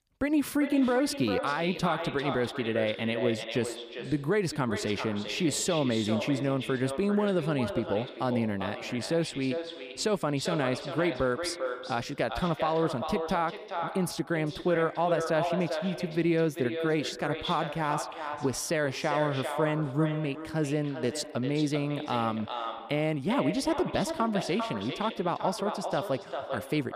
Brittany freaking Broski! I talked to Brittany Broski today, and it was just the greatest conversation. She is so amazing. She's known for just being one of the funniest people on the internet. She's so sweet, so funny, so nice. Great burps. Uh, she's got a ton of followers on TikTok, Instagram, Twitter, all that stuff. She makes YouTube videos that are great. She's got a podcast with Sarah Shower, her friend, roommate, cousin. That's amazing. Um. And yeah, we just had the best conversation. We talked about all sorts of stuff like our